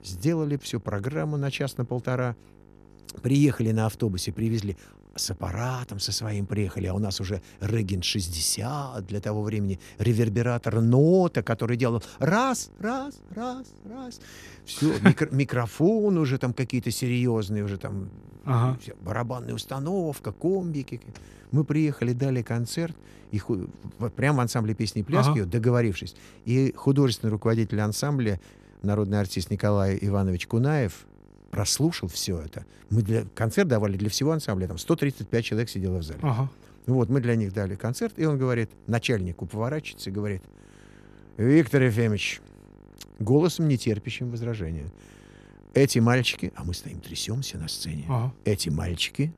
сделали всю программу на час, на полтора. Приехали на автобусе, привезли... С аппаратом со своим приехали, а у нас уже Реггин 60 для того времени ревербератор Нота, который делал раз, раз, раз, раз! Все, микро- микрофон уже там какие-то серьезные, уже там ага. все, барабанная установка, комбики. Мы приехали, дали концерт, ху- прямо ансамбле песни и пляски, ага. ее, договорившись. И художественный руководитель ансамбля, народный артист Николай Иванович Кунаев прослушал все это. Мы для... концерт давали для всего ансамбля. Там 135 человек сидело в зале. Ага. вот, мы для них дали концерт. И он говорит, начальнику поворачивается и говорит, Виктор Ефимович, голосом нетерпящим возражения, эти мальчики, а мы стоим трясемся на сцене, ага. эти мальчики